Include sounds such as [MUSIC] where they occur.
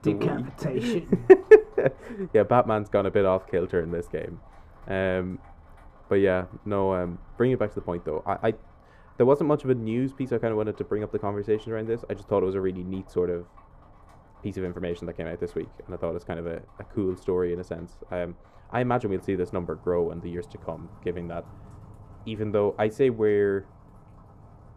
Decapitation. [LAUGHS] yeah, Batman's gone a bit off kilter in this game. Um but yeah, no, um, bring it back to the point though, I I there wasn't much of a news piece. I kind of wanted to bring up the conversation around this. I just thought it was a really neat sort of piece of information that came out this week and I thought it's kind of a, a cool story in a sense. Um I imagine we'll see this number grow in the years to come, given that even though I say we're